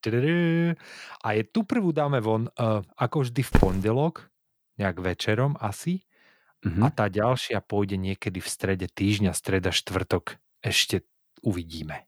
A je tu prvú dáme von, uh, ako vždy v pondelok, nejak večerom asi, mm-hmm. a tá ďalšia pôjde niekedy v strede týždňa, streda, štvrtok ešte uvidíme.